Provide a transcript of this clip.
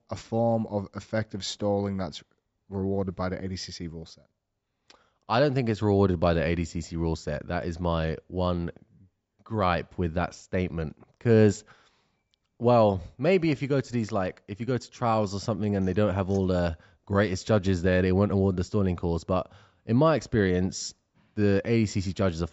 a form of effective stalling? That's Rewarded by the ADCC rule set? I don't think it's rewarded by the ADCC rule set. That is my one gripe with that statement. Because, well, maybe if you go to these, like, if you go to trials or something and they don't have all the greatest judges there, they won't award the stalling calls. But in my experience, the ADCC judges